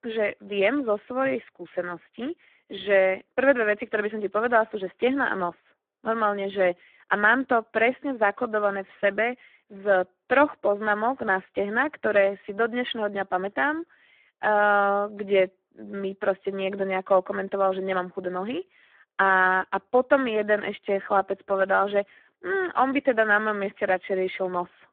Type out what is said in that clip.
že viem zo svojej skúsenosti, že prvé dve veci, ktoré by som ti povedala, sú, že stehna a nos. Normálne, že a mám to presne zakodované v sebe z troch poznámok na stehna, ktoré si do dnešného dňa pamätám, uh, kde mi proste niekto nejako komentoval, že nemám chude nohy a, a potom jeden ešte chlapec povedal, že mm, on by teda na mojom mieste radšej riešil nos.